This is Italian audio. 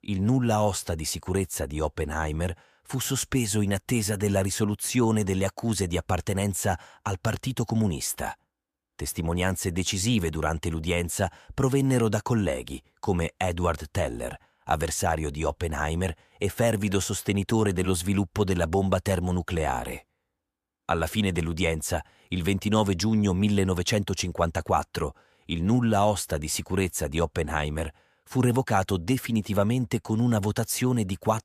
il nulla osta di sicurezza di Oppenheimer fu sospeso in attesa della risoluzione delle accuse di appartenenza al partito comunista. Testimonianze decisive durante l'udienza provennero da colleghi come Edward Teller, avversario di Oppenheimer e fervido sostenitore dello sviluppo della bomba termonucleare. Alla fine dell'udienza, il 29 giugno 1954, il nulla osta di sicurezza di Oppenheimer fu revocato definitivamente con una votazione di